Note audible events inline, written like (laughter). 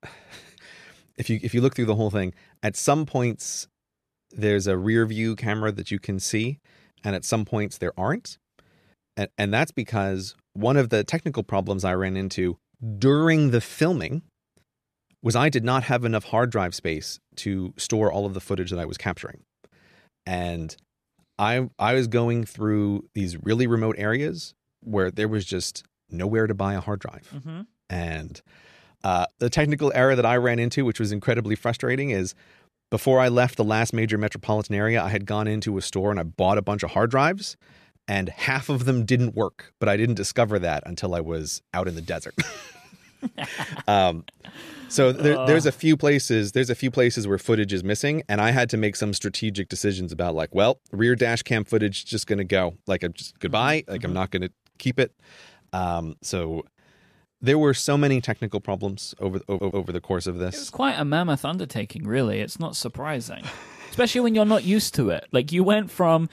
(laughs) if you if you look through the whole thing, at some points, there's a rear view camera that you can see, and at some points there aren't. And, and that's because one of the technical problems I ran into during the filming was I did not have enough hard drive space to store all of the footage that I was capturing. And I, I was going through these really remote areas where there was just nowhere to buy a hard drive. Mm-hmm. And uh, the technical error that I ran into, which was incredibly frustrating, is before I left the last major metropolitan area, I had gone into a store and I bought a bunch of hard drives, and half of them didn't work. But I didn't discover that until I was out in the desert. (laughs) (laughs) um, so there, oh. there's a few places there's a few places where footage is missing, and I had to make some strategic decisions about, like, well, rear dash cam footage just going to go, like, i just goodbye, mm-hmm. like I'm not going to keep it. Um, so there were so many technical problems over over the course of this. It's quite a mammoth undertaking, really. It's not surprising, (laughs) especially when you're not used to it. Like you went from